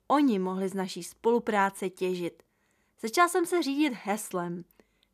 oni mohli z naší spolupráce těžit. Začal jsem se řídit heslem.